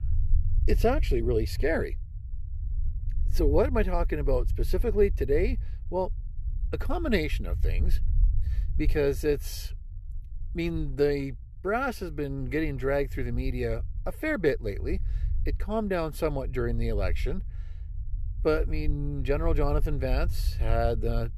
It's actually really scary. So, what am I talking about specifically today? Well, a combination of things, because it's. I mean, the brass has been getting dragged through the media a fair bit lately. It calmed down somewhat during the election, but I mean, General Jonathan Vance had the